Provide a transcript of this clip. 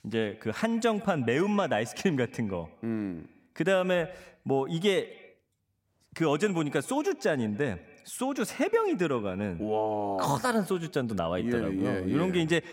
이제 그 한정판 매운맛 아이스크림 같은 거. 음. 그 다음에 뭐 이게 그 어제는 보니까 소주잔인데 소주 3병이 들어가는 와. 커다란 소주잔도 나와 있더라고요. 예, 예, 예. 이런 게 이제